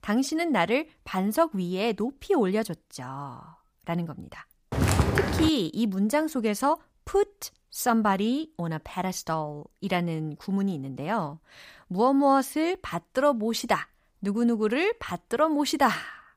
당신은 나를 반석 위에 높이 올려줬죠. 라는 겁니다. 특히 이 문장 속에서 put somebody on a pedestal 이라는 구문이 있는데요. 무엇 무엇을 받들어 모시다. 누구누구를 받들어 모시다.